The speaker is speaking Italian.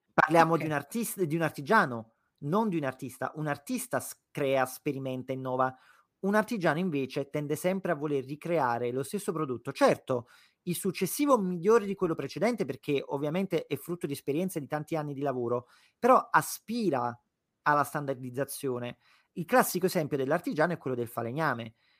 parliamo okay. di, un artista, di un artigiano, non di un artista. Un artista crea, sperimenta, innova, un artigiano invece tende sempre a voler ricreare lo stesso prodotto, certo. Il successivo migliore di quello precedente perché ovviamente è frutto di esperienze di tanti anni di lavoro, però aspira alla standardizzazione. Il classico esempio dell'artigiano è quello del falegname: